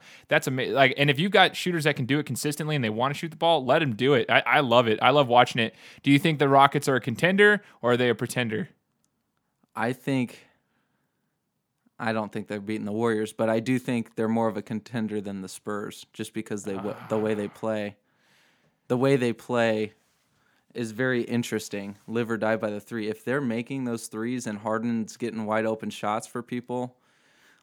that's amazing like and if you've got shooters that can do it consistently and they want to shoot the ball let them do it I, I love it i love watching it do you think the rockets are a contender or are they a pretender i think i don't think they're beating the warriors but i do think they're more of a contender than the spurs just because they uh. the way they play the way they play is very interesting live or die by the three if they're making those threes and hardens getting wide open shots for people